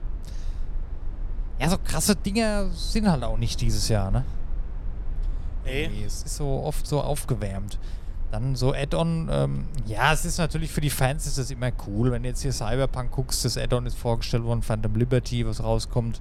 Ja, so krasse Dinger sind halt auch nicht dieses Jahr, ne? Nee. Hey, es ist so oft so aufgewärmt. Dann so Add-on, ähm, ja, es ist natürlich für die Fans ist das immer cool, wenn du jetzt hier Cyberpunk guckst. Das Add-on ist vorgestellt worden: Phantom Liberty, was rauskommt.